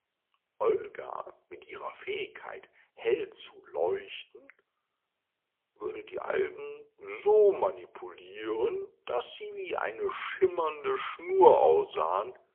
Olga, mit ihrer Fähigkeit, hell zu leuchten, würde die Algen so manipulieren, dass sie wie eine schimmernde Schnur aussahen,